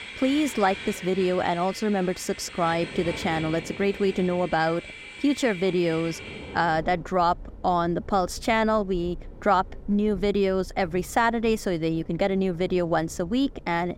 please like this video and also remember to subscribe to the channel. It's a great way to know about future videos uh, that drop on the Pulse channel. We drop new videos every Saturday, so that you can get a new video once a week and.